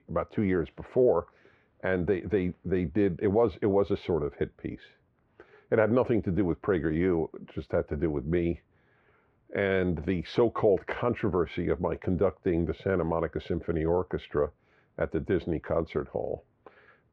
about two years before, and they, they, they did. It was it was a sort of hit piece. It had nothing to do with PragerU. Just had to do with me and the so-called controversy of my conducting the santa monica symphony orchestra at the disney concert hall